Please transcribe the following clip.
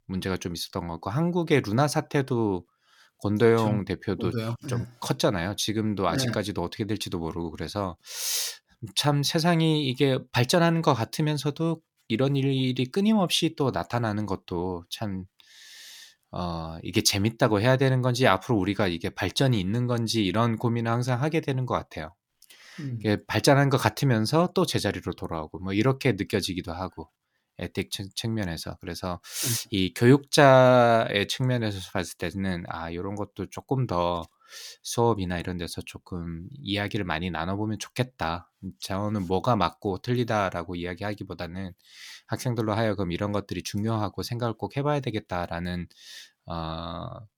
문제가 좀 있었던 것 같고 한국의 루나 사태도 권도영 전, 대표도 권도요? 좀 네. 컸잖아요 지금도 아직까지도 네. 어떻게 될지도 모르고 그래서 참 세상이 이게 발전하는 것 같으면서도 이런 일이 끊임없이 또 나타나는 것도 참 어, 이게 재밌다고 해야 되는 건지, 앞으로 우리가 이게 발전이 있는 건지, 이런 고민 을 항상 하게 되는 것 같아요. 음. 이게 발전한 것 같으면서 또 제자리로 돌아오고, 뭐 이렇게 느껴지기도 하고, 에틱 측, 측면에서. 그래서 음. 이 교육자의 측면에서 봤을 때는 아, 이런 것도 조금 더 수업이나 이런 데서 조금 이야기를 많이 나눠보면 좋겠다. 자원은 뭐가 맞고 틀리다라고 이야기하기보다는 학생들로 하여금 이런 것들이 중요하고 생각을 꼭 해봐야 되겠다라는 어,